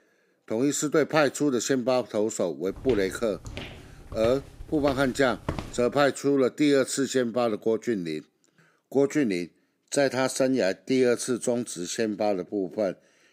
。统一师队派出的先发投手为布雷克，而布邦悍将。则派出了第二次先发的郭俊霖。郭俊霖在他生涯第二次中职先发的部分